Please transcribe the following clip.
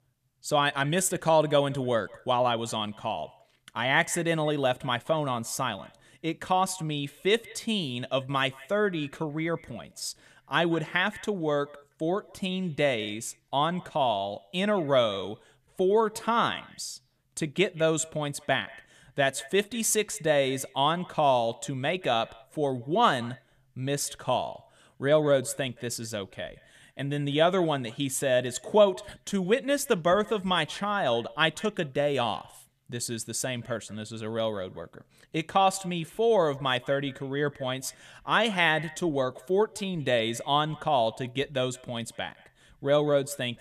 so I, I missed a call to go into work while i was on call i accidentally left my phone on silent it cost me 15 of my 30 career points i would have to work 14 days on call in a row four times to get those points back that's 56 days on call to make up for one missed call railroads think this is okay and then the other one that he said is quote to witness the birth of my child i took a day off this is the same person this is a railroad worker it cost me 4 of my 30 career points i had to work 14 days on call to get those points back railroads think